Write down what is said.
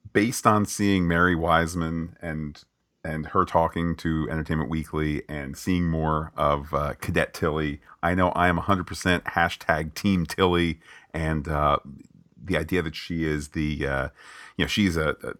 based on seeing Mary Wiseman and. And her talking to Entertainment Weekly and seeing more of uh, Cadet Tilly. I know I am hundred percent hashtag Team Tilly, and uh, the idea that she is the uh, you know she's a, a